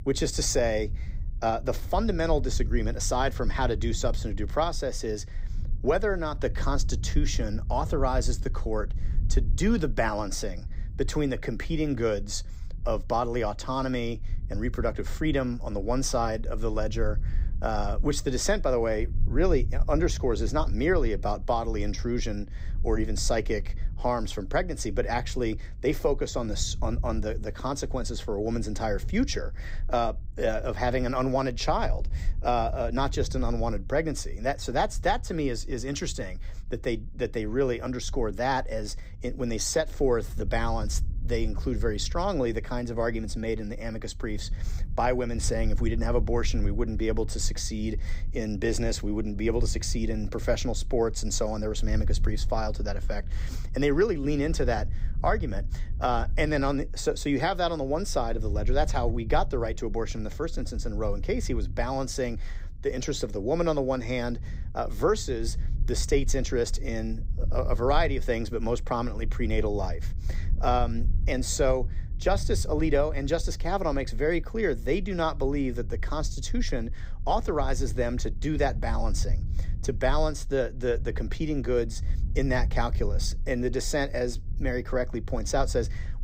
which is to say. Uh, the fundamental disagreement, aside from how to do substantive due process, is whether or not the Constitution authorizes the court to do the balancing between the competing goods of bodily autonomy and reproductive freedom on the one side of the ledger. Uh, which the dissent, by the way, really underscores is not merely about bodily intrusion or even psychic harms from pregnancy, but actually they focus on this on, on the, the consequences for a woman's entire future. Uh, uh, of having an unwanted child uh, uh not just an unwanted pregnancy and that so that's that to me is is interesting that they that they really underscore that as it, when they set forth the balance they include very strongly the kinds of arguments made in the amicus briefs by women saying if we didn't have abortion we wouldn't be able to succeed in business we wouldn't be able to succeed in professional sports and so on there were some amicus briefs filed to that effect and they really lean into that Argument, uh, and then on the, so so you have that on the one side of the ledger. That's how we got the right to abortion in the first instance in Roe and Casey was balancing the interests of the woman on the one hand uh, versus the state's interest in a, a variety of things, but most prominently prenatal life. Um, and so Justice Alito and Justice Kavanaugh makes very clear they do not believe that the Constitution authorizes them to do that balancing, to balance the the, the competing goods. In that calculus, and the dissent, as Mary correctly points out, says